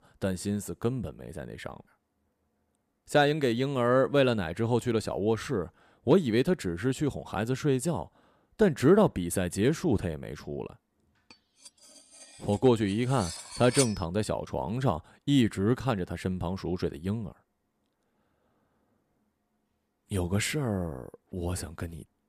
，但心思根本没在那上面。夏颖给婴儿喂了奶之后去了小卧室。我以为他只是去哄孩子睡觉，但直到比赛结束，他也没出来。我过去一看，他正躺在小床上，一直看着他身旁熟睡的婴儿。有个事儿，我想跟你